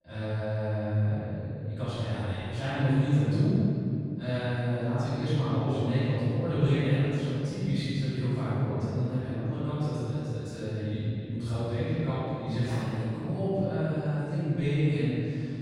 je kan zeggen: ja, nee, daar zijn we nog niet aan toe. Uh, laten we eerst maar alles in Nederland op orde brengen. Hè. Dat is ook typisch iets wat je heel vaak hoort. En dan heb je aan de andere kant het, het, het uh, je, je moet groot denken kamp, die zegt: ja. van Nee, kom op, think big. En,